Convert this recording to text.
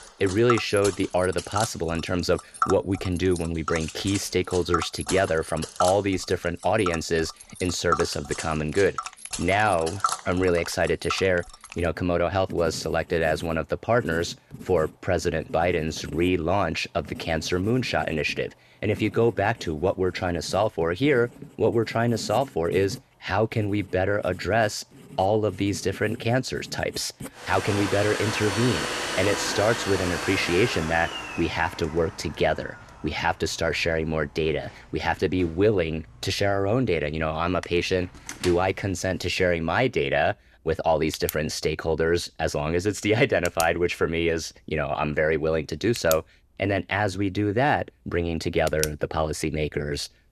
it really showed the art of the possible in terms of what we can do when we bring key stakeholders together from all these different audiences in service of the common good now i'm really excited to share you know Komodo Health was selected as one of the partners for President Biden's relaunch of the Cancer Moonshot initiative. And if you go back to what we're trying to solve for here, what we're trying to solve for is how can we better address all of these different cancers types? How can we better intervene? And it starts with an appreciation that we have to work together. We have to start sharing more data. We have to be willing to share our own data. You know, I'm a patient, do I consent to sharing my data? With all these different stakeholders, as long as it's de identified, which for me is, you know, I'm very willing to do so. And then as we do that, bringing together the policymakers,